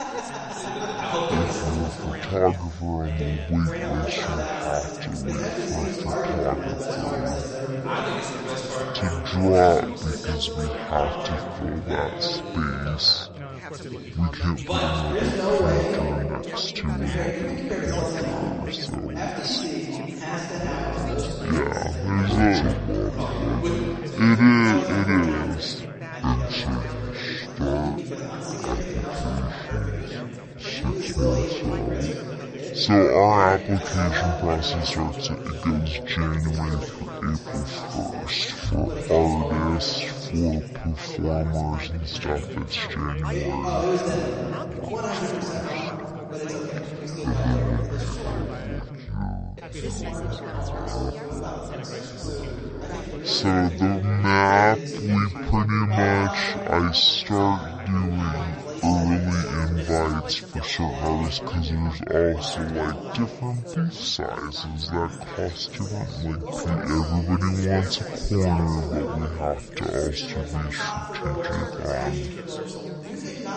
if you're a photographer on the wait list, you have to wait for a photographer to drop because we have to fill that space. We can't put another painter next to another painter. So it's wow yeah there's That's a, a lot of legwork it is, it is and so you start applications six months out so our application process starts it goes january through april 1st for mm-hmm. artists for performers and stuff it's january through like march 1st and then when do you have like your your map all finalized so the map we pretty much i start doing early invites for certain artists because there's also like different booth sizes that cost different like everybody wants a corner but we have to also be strategic on